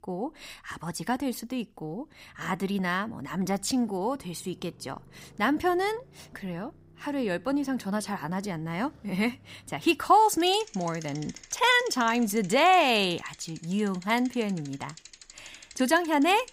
아버지가 될 수도 있고, 아들이나 뭐 남자친구 될수 있겠죠. 남편은, 그래요? 하루에 10번 이상 전화 잘안 하지 않나요? 예. 자, he calls me more than 10 times a day. 아주 유용한 표현입니다. 조정현의